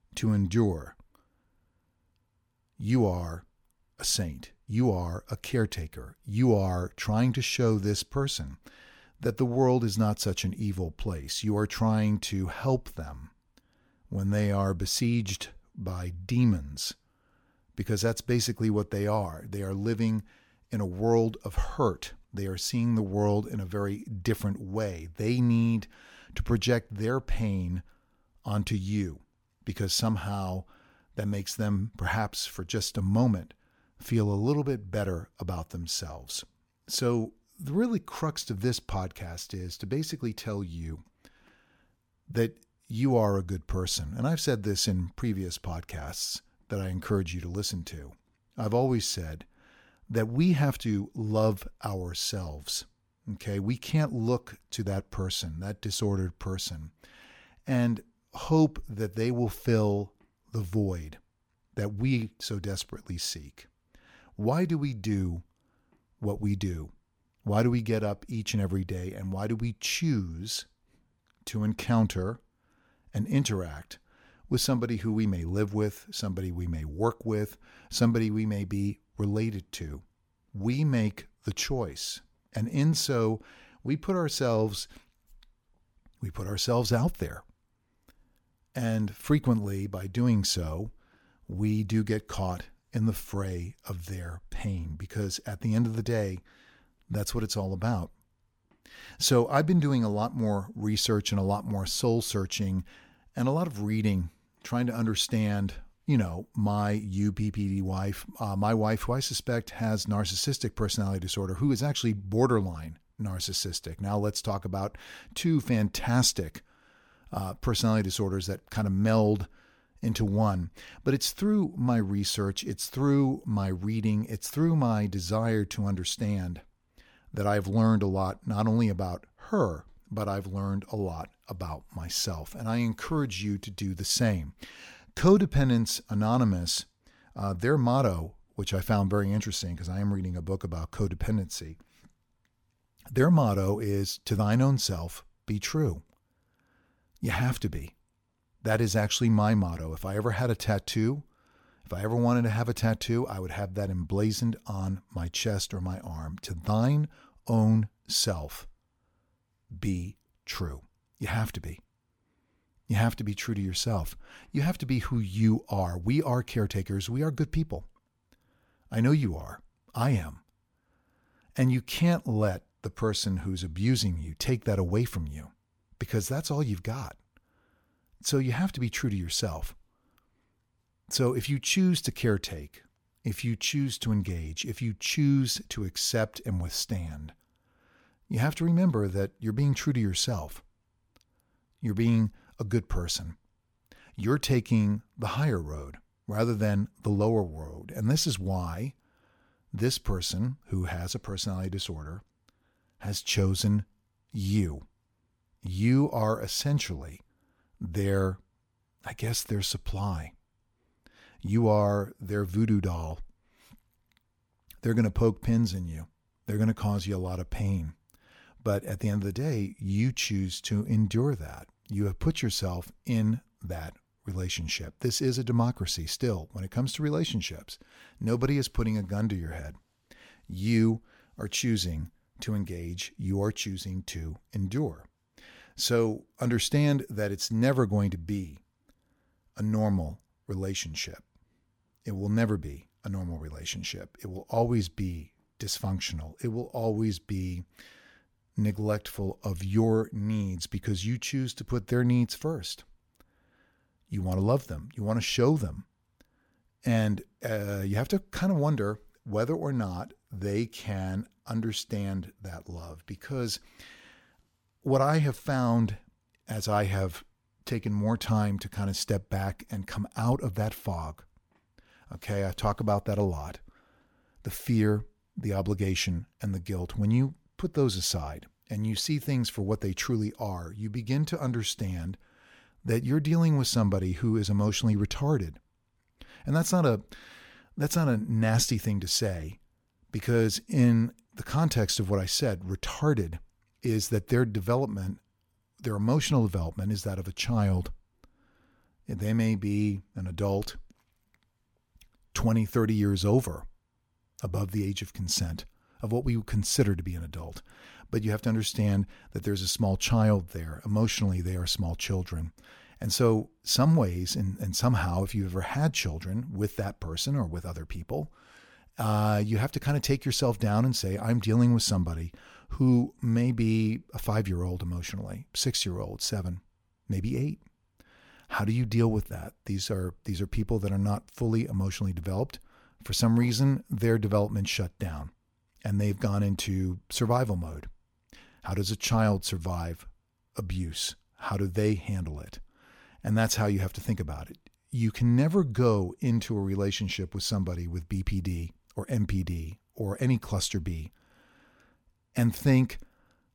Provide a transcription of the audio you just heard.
to endure you are a saint. You are a caretaker. You are trying to show this person that the world is not such an evil place. You are trying to help them when they are besieged by demons, because that's basically what they are. They are living in a world of hurt, they are seeing the world in a very different way. They need to project their pain onto you, because somehow that makes them perhaps for just a moment. Feel a little bit better about themselves. So, the really crux of this podcast is to basically tell you that you are a good person. And I've said this in previous podcasts that I encourage you to listen to. I've always said that we have to love ourselves. Okay. We can't look to that person, that disordered person, and hope that they will fill the void that we so desperately seek. Why do we do what we do? Why do we get up each and every day and why do we choose to encounter and interact with somebody who we may live with, somebody we may work with, somebody we may be related to? We make the choice, and in so we put ourselves we put ourselves out there. And frequently by doing so, we do get caught in the fray of their pain because at the end of the day that's what it's all about so i've been doing a lot more research and a lot more soul searching and a lot of reading trying to understand you know my uppd wife uh, my wife who i suspect has narcissistic personality disorder who is actually borderline narcissistic now let's talk about two fantastic uh, personality disorders that kind of meld into one. But it's through my research, it's through my reading, it's through my desire to understand that I've learned a lot, not only about her, but I've learned a lot about myself. And I encourage you to do the same. Codependence Anonymous, uh, their motto, which I found very interesting because I am reading a book about codependency, their motto is to thine own self, be true. You have to be. That is actually my motto. If I ever had a tattoo, if I ever wanted to have a tattoo, I would have that emblazoned on my chest or my arm. To thine own self, be true. You have to be. You have to be true to yourself. You have to be who you are. We are caretakers. We are good people. I know you are. I am. And you can't let the person who's abusing you take that away from you because that's all you've got. So, you have to be true to yourself. So, if you choose to caretake, if you choose to engage, if you choose to accept and withstand, you have to remember that you're being true to yourself. You're being a good person. You're taking the higher road rather than the lower road. And this is why this person who has a personality disorder has chosen you. You are essentially their i guess their supply you are their voodoo doll they're going to poke pins in you they're going to cause you a lot of pain but at the end of the day you choose to endure that you have put yourself in that relationship this is a democracy still when it comes to relationships nobody is putting a gun to your head you are choosing to engage you are choosing to endure so, understand that it's never going to be a normal relationship. It will never be a normal relationship. It will always be dysfunctional. It will always be neglectful of your needs because you choose to put their needs first. You want to love them, you want to show them. And uh, you have to kind of wonder whether or not they can understand that love because what i have found as i have taken more time to kind of step back and come out of that fog okay i talk about that a lot the fear the obligation and the guilt when you put those aside and you see things for what they truly are you begin to understand that you're dealing with somebody who is emotionally retarded and that's not a that's not a nasty thing to say because in the context of what i said retarded is that their development, their emotional development, is that of a child. And they may be an adult 20, 30 years over, above the age of consent, of what we would consider to be an adult. But you have to understand that there's a small child there. Emotionally, they are small children. And so, some ways and, and somehow, if you've ever had children with that person or with other people, uh you have to kind of take yourself down and say i'm dealing with somebody who may be a 5 year old emotionally 6 year old 7 maybe 8 how do you deal with that these are these are people that are not fully emotionally developed for some reason their development shut down and they've gone into survival mode how does a child survive abuse how do they handle it and that's how you have to think about it you can never go into a relationship with somebody with bpd or MPD, or any cluster B, and think